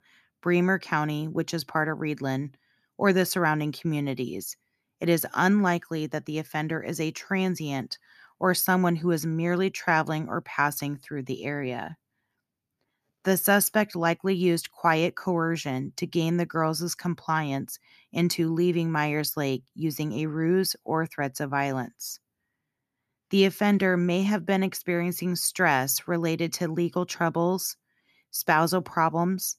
Bremer County, which is part of Reedland, or the surrounding communities. It is unlikely that the offender is a transient or someone who is merely traveling or passing through the area. The suspect likely used quiet coercion to gain the girls' compliance into leaving Myers Lake using a ruse or threats of violence. The offender may have been experiencing stress related to legal troubles, spousal problems,